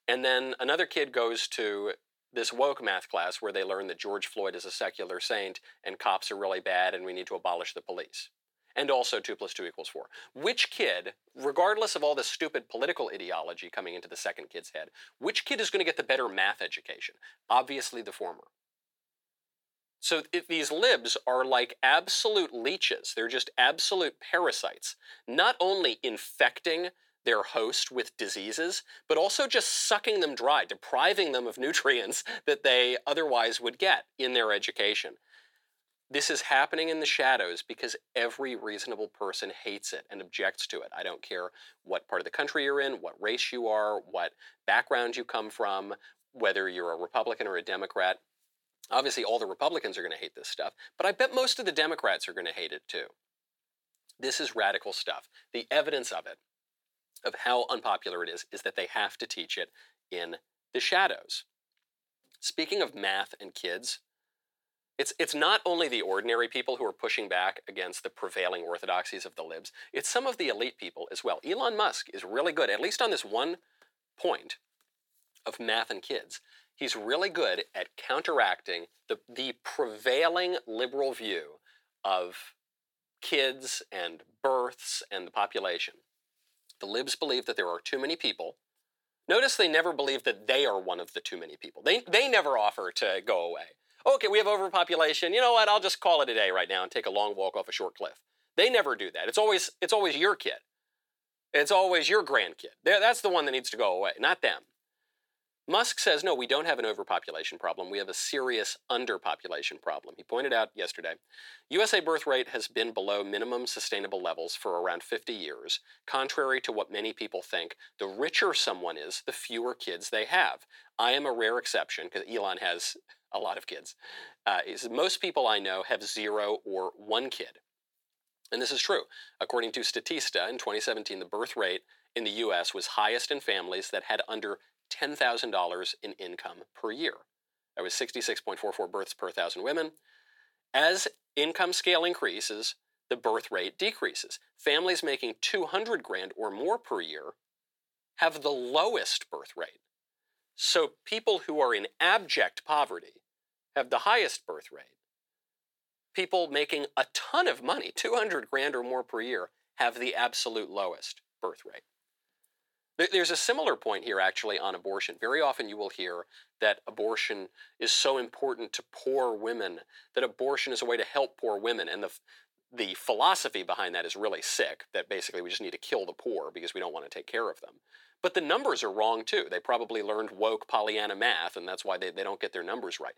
And then another kid goes to this woke math class where they learn that George Floyd is a secular saint and cops are really bad and we need to abolish the police. And also two plus two equals four. Which kid, regardless of all the stupid political ideology coming into the second kid's head, which kid is going to get the better math education? Obviously, the former. So, if these libs are like absolute leeches. They're just absolute parasites, not only infecting their host with diseases, but also just sucking them dry, depriving them of nutrients that they otherwise would get in their education. This is happening in the shadows because every reasonable person hates it and objects to it. I don't care what part of the country you're in, what race you are, what background you come from, whether you're a Republican or a Democrat. Obviously, all the Republicans are going to hate this stuff, but I bet most of the Democrats are going to hate it too. This is radical stuff. The evidence of it, of how unpopular it is, is that they have to teach it in the shadows. Speaking of math and kids, it's, it's not only the ordinary people who are pushing back against the prevailing orthodoxies of the libs, it's some of the elite people as well. Elon Musk is really good, at least on this one point of math and kids. He's really good at counteracting the, the prevailing liberal view of kids and births and the population. The libs believe that there are too many people. Notice they never believe that they are one of the too many people. They they never offer to go away. Okay, we have overpopulation. You know what? I'll just call it a day right now and take a long walk off a short cliff. They never do that. It's always it's always your kid. It's always your grandkid. They're, that's the one that needs to go away, not them. Musk says, no, we don't have an overpopulation problem. We have a serious underpopulation problem. He pointed out yesterday USA birth rate has been below minimum sustainable levels for around 50 years. Contrary to what many people think, the richer someone is, the fewer kids they have. I am a rare exception because Elon has a lot of kids. Uh, says, Most people I know have zero or one kid. And this is true. According to Statista, in 2017, the birth rate in the US was highest in families that had under $10,000 in income per year. That was 66.44 births per thousand women. As income scale increases, the birth rate decreases. Families making 200 grand or more per year have the lowest birth rate. So people who are in abject poverty have the highest birth rate. People making a ton of money, 200 grand or more per year, have the absolute lowest birth rate. There's a similar point here actually on abortion. Very often you will hear that abortion is so important to poor women, that abortion is a way to help poor women, and the, the philosophy behind that is really sick that basically we just need to kill the poor because we don't want to take care of them. But the numbers are wrong too. They probably learned woke Pollyanna math, and that's why they, they don't get their numbers